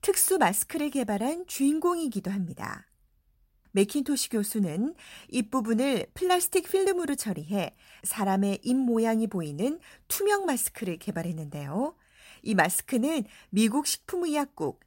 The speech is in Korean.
특수 마스크를 개발한 주인공이기도 합니다. 맥힌토시 교수는 입부분을 플라스틱 필름으로 처리해 사람의 입 모양이 보이는 투명 마스크를 개발했는데요. 이 마스크는 미국 식품의약국